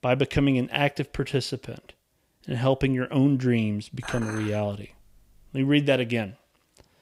by becoming an active participant and helping your own dreams become a reality. Let me read that again.